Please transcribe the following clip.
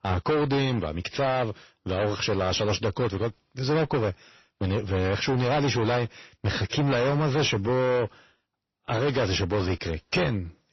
האקורדים והמקצב והאורך של השלוש דקות וכל... וזה לא קורה. ואיכשהו נראה לי שאולי מחכים ליום הזה שבו... הרגע הזה שבו זה יקרה. כן,